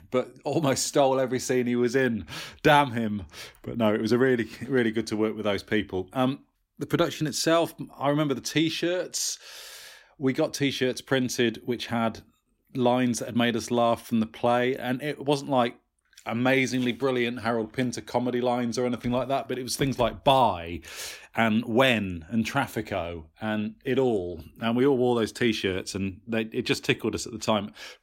but almost stole every scene he was in. Damn him. But no, it was a really really good to work with those people. Um the production itself, I remember the t-shirts. We got t-shirts printed which had lines that had made us laugh from the play and it wasn't like amazingly brilliant Harold Pinter comedy lines or anything like that, but it was things like Buy and When and Traffico and it all. And we all wore those t-shirts and they it just tickled us at the time.